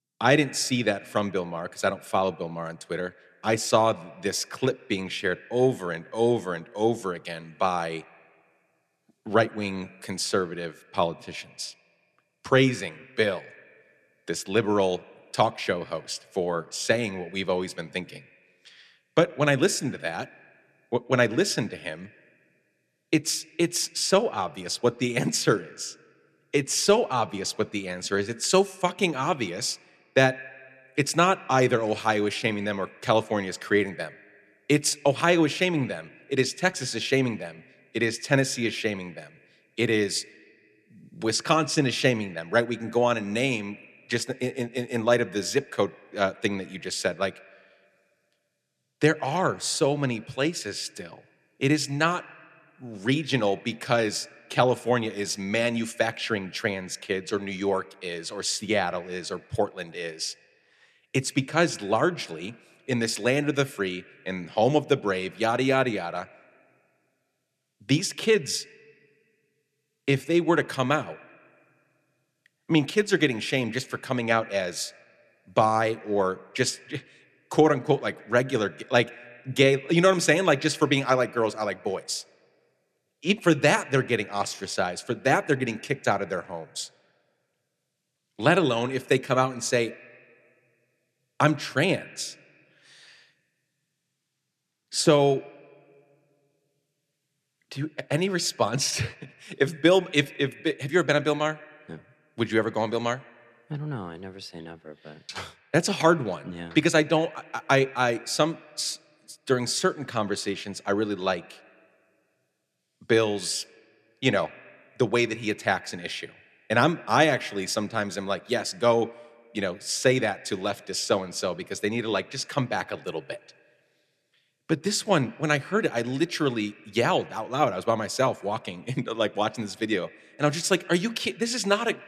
I didn't see that from Bill Maher because I don't follow Bill Maher on Twitter. I saw th- this clip being shared over and over and over again by right wing conservative politicians praising Bill, this liberal talk show host, for saying what we've always been thinking. But when I listened to that, w- when I listened to him, it's it's so obvious what the answer is. It's so obvious what the answer is. It's so fucking obvious that it's not either Ohio is shaming them or California is creating them. It's Ohio is shaming them. It is Texas is shaming them. It is Tennessee is shaming them. It is Wisconsin is shaming them. Right? We can go on and name just in in, in light of the zip code uh, thing that you just said. Like there are so many places. Still, it is not. Regional because California is manufacturing trans kids, or New York is, or Seattle is, or Portland is. It's because largely in this land of the free and home of the brave, yada, yada, yada, these kids, if they were to come out, I mean, kids are getting shamed just for coming out as bi or just quote unquote like regular, like gay, you know what I'm saying? Like just for being, I like girls, I like boys. Even for that, they're getting ostracized. For that, they're getting kicked out of their homes. Let alone if they come out and say, "I'm trans." So, do you, any response? if Bill, if, if if have you ever been on Bill Maher? No. Would you ever go on Bill Maher? I don't know. I never say never, but that's a hard one. Yeah. Because I don't. I I, I some during certain conversations, I really like. Bill's, you know, the way that he attacks an issue, and I'm—I actually sometimes I'm like, yes, go, you know, say that to leftist so and so because they need to like just come back a little bit. But this one, when I heard it, I literally yelled out loud. I was by myself, walking into like watching this video, and I'm just like, are you kidding? This is not a. And